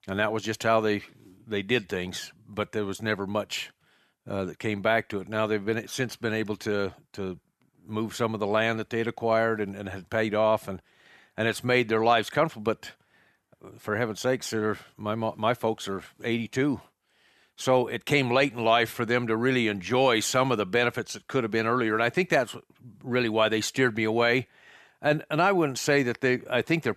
and that was just how they they did things. But there was never much uh, that came back to it. Now they've been since been able to to move some of the land that they'd acquired and, and had paid off, and and it's made their lives comfortable. But for heaven's sakes, they my my folks are eighty two. So it came late in life for them to really enjoy some of the benefits that could have been earlier and I think that's really why they steered me away. And and I wouldn't say that they I think